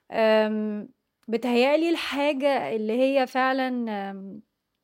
بتهيالي الحاجة